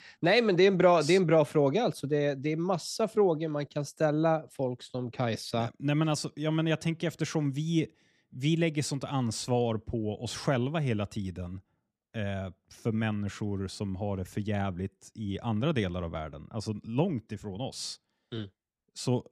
Nej, men det är en bra, det är en bra fråga. Alltså. Det, är, det är massa frågor man kan ställa folk som Kajsa. Nej, men alltså, ja, men jag tänker eftersom vi, vi lägger sånt ansvar på oss själva hela tiden, eh, för människor som har det förjävligt i andra delar av världen. Alltså Långt ifrån oss. Mm. Så